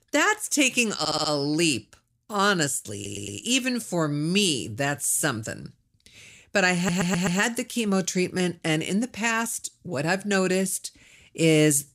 That's taking a leap, honestly. Even for me, that's something. But I had the chemo treatment. And in the past, what I've noticed is